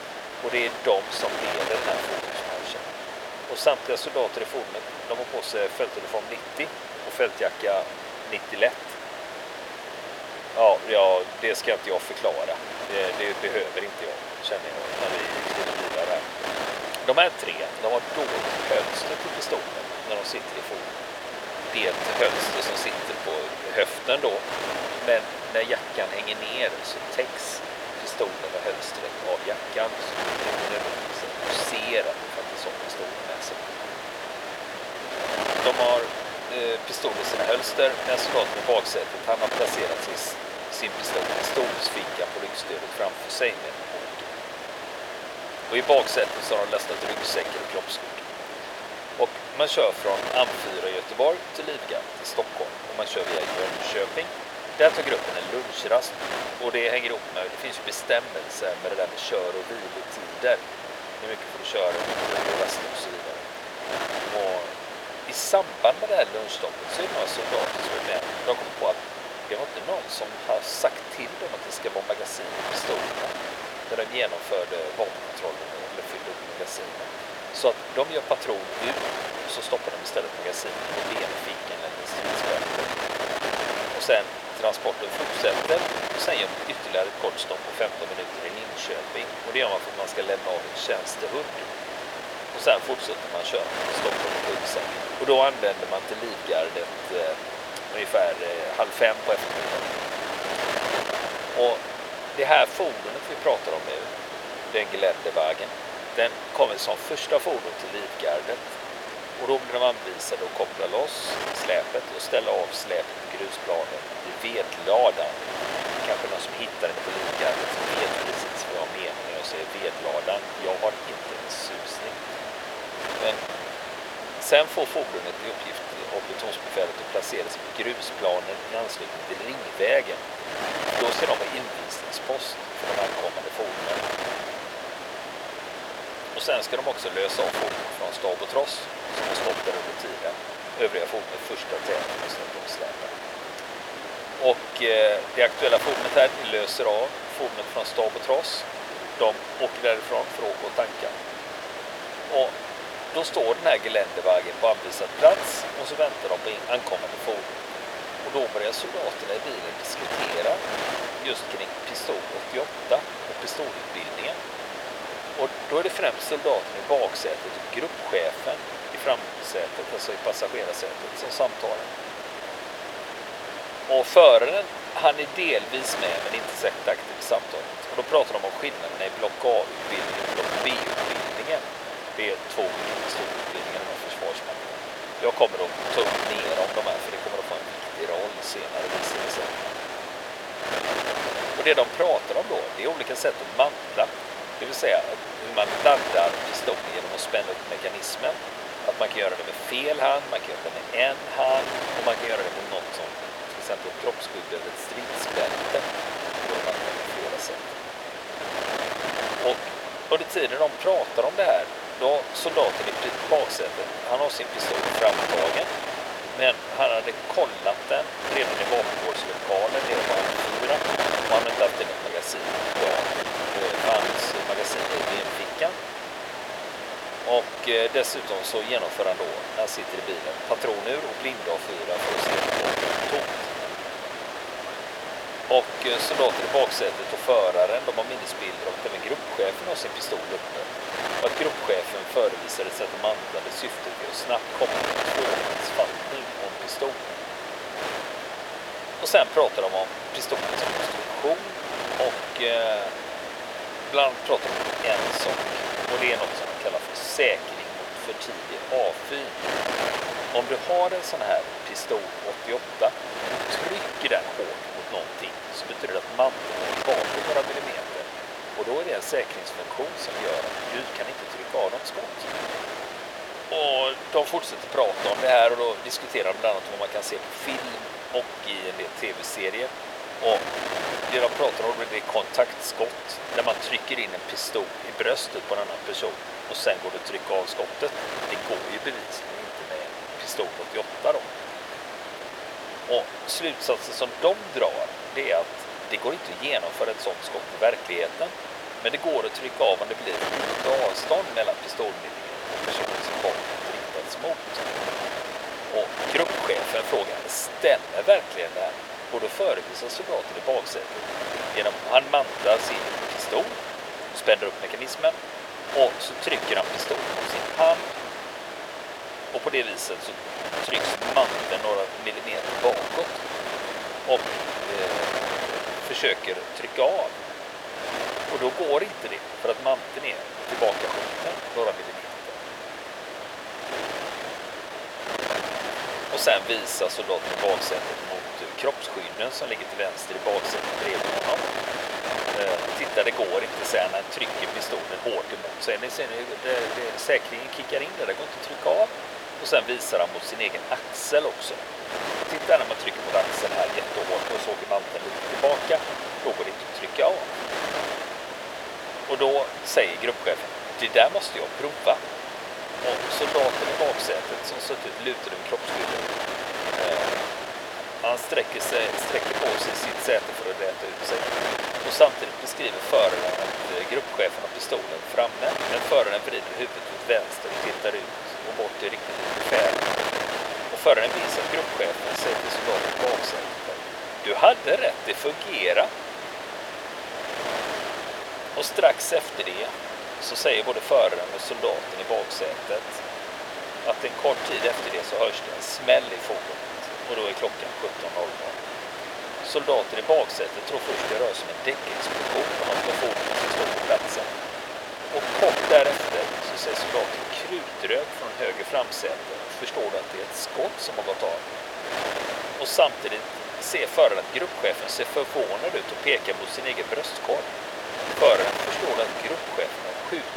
Och det är de som leder den här Och Samtliga soldater i fordonet de har på sig fältuniform 90 och fältjacka 90 lätt. Ja, ja, Det ska inte jag förklara. Det, det behöver inte jag känner jag utan vi kliver vidare här. De här tre de har dolt hölstret i pistolen när de sitter i fordonet. Det är ett hölster som sitter på höften då, men när jackan hänger ner så täcks pistolen och hölstret av jackan. Så det är inte nödvändigtvis att du ser att de faktiskt har pistolen med sig. De har pistol i sina hölster, men soldaten i baksätet han har placerat sin, sin pistol i stolsfickan på ryggstödet framför sig medan de åker. Och i baksätet så har de lastat ryggsäckar och kroppsskydd. Och man kör från Amf 4 Göteborg till Livgardet i Stockholm. Och man kör via Jönköping. Där tar gruppen en lunchrast. Och det hänger ihop med, det finns ju bestämmelser med det där med kör och vilotider. Och hur mycket får du köra, hur mycket behöver du rasta och så vidare. Och i samband med det här lunchstoppet så är det några soldater som är med. De kommer på att det var inte någon som har sagt till dem att det ska vara magasin i pistolerna när de genomförde vapenkontrollen eller fyllde upp magasinen så att de gör patron ur och så stoppar de istället magasinen i benfickan eller i stridsbältet och sen transporten fortsätter och sen gör man ytterligare ett kort stopp på 15 minuter i Linköping och det gör man för att man ska lämna av en tjänstehund och sen fortsätter man köra mot Stockholm och Kungsängen och då anländer man till Livgardet eh, ungefär eh, halv fem på eftermiddagen och det här fordonet vi pratar om nu, den gländevagen, den kommer som första fordon till livgardet och då blir de anvisade att koppla loss släpet och ställa av släpet på grusplanen vid vedladan. Det kanske är någon som hittar henne på livgardet som vet precis vad jag menar när jag säger vedladan. Jag har inte en susning. Men sen får fordonet i uppgift av plutonsbefälet att placera sig på grusplanen i anslutning till ringvägen för då ska de vara invisningspost för de ankommande fordonen. Och sen ska de också lösa av fordonet från stab och tross som har stått där under tiden. Övriga fordon i första täten och ställt av släpen och det aktuella fordonet här. Det löser av fordonet från stab och tross. De åker därifrån för att åka och tanka och då står den här galändervagnen på anvisad plats och så väntar de på ankommande fordon och då börjar soldaterna i bilen diskutera just kring pistol 88 och pistolutbildningen. Och då är det främst soldaten i baksätet och gruppchefen i framsätet, alltså i passagerarsätet som samtalar. Och föraren han är delvis med men inte särskilt aktiv i samtalet. Och då pratar de om skillnaderna i block A-utbildningen och block B-utbildningen. Det är två olika pistolutbildningar inom Försvarsmakten. Jag kommer att ta upp mer om de här för det kommer att få en viktig roll senare visar det sig. Och Det de pratar om då, det är olika sätt att mantla. Det vill säga att hur man laddar pistolen genom att spänna upp mekanismen. Att man kan göra det med fel hand, man kan göra det med en hand och man kan göra det mot något som till exempel ett kroppsskydd eller ett stridsbälte. Det går att mantla på flera sätt. Och Under tiden de pratar om det här, då soldaten i p- baksätet, han har sin pistol framtagen. Men han hade kollat den redan i vapenvårdslokalen nere på Amf 4 och han har inte haft i något magasin under dagen för hans magasin är i benfickan och dessutom så genomför han då när han sitter i bilen patronur och blind fyra för att se att vapnet är tomt och soldater i baksätet och föraren de har minnesbilder av att även gruppchefen har sin pistol uppe och att gruppchefen förevisar ett sätt att mantla det syftet är att snabbt komma till en tvåhandsfattning om pistolen och sen pratar de om pistolens konstruktion och ibland eh, pratar de om en sak och det är något som de kallar för säkring mot för tidig avfyrning. Om du har en sån här pistol 88 och trycker den hårt mot någonting så betyder det att manteln åker bakåt några millimeter och då är det en säkringsfunktion som gör att du kan inte trycka av något skott. och De fortsätter prata om det här och då diskuterar de bland annat vad man kan se på film och i en del tv-serier. Och det de pratar om det är kontaktskott, när man trycker in en pistol i bröstet på en annan person och sen går du att trycka av skottet. Det går ju bevisligen inte med en pistol 88 då. Och Slutsatsen som de drar det är att det går inte att genomföra ett sådant skott i verkligheten, men det går att trycka av om det blir ett litet avstånd mellan pistolmynningen och personen som vapnet riktats mot. Och Gruppchefen frågar, stämmer verkligen det här? Och då förevisar soldaten i baksätet genom att han mantlar sin pistol och spänner upp mekanismen och så trycker han pistolen mot sin hand. Och på det viset så trycks manteln några millimeter bakåt och eh, försöker trycka av. Och då går inte det för att manteln är tillbaka skjuten några millimeter. Och sen visar soldaten i baksätet mot kroppsskydden som ligger till vänster i baksätet bredvid honom. Eh, titta det går inte sen han, han trycker pistolen hårt emot sig. Ni ser ni, det, det, säkringen kickar in, där, det går inte att trycka av. Och sen visar han mot sin egen axel också. Ja, titta när man trycker mot axeln här jättehårt och så åker manteln lite tillbaka. Då går det inte att trycka av. Och då säger gruppchefen, det där måste jag prova. Och Soldaten i baksätet som suttit lutade vid kroppsskydden eh, han sträcker, sig, sträcker på sig sitt säte för att räta ut sig. och Samtidigt beskriver föraren att gruppchefen har pistolen framme men föraren vrider huvudet åt vänster och tittar ut och bort i riktning mot befälen. Och föraren minns att gruppchefen säger till soldaten i baksätet att du hade rätt, det fungera. Och Strax efter det så säger både föraren och soldaten i baksätet att en kort tid efter det så hörs det en smäll i fordonet och då är klockan 17.00. Soldater i baksätet tror först det rör sig om en däckexplosion på något av fordonen som står på platsen och kort därefter så ser soldaten krutrök från höger framsäte och förstår då att det är ett skott som har gått av. Och samtidigt ser föraren att gruppchefen ser förvånad ut och pekar mot sin egen bröstkorg. Föraren förstår då att gruppchefen har